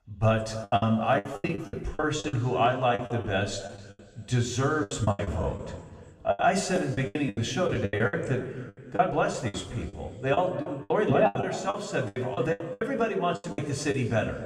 but um, i think the person who i like the best deserves my vote I, I said at the beginning of the show today eric that god bless these people they all do lori yeah. herself said they've they, everybody wants to make the city better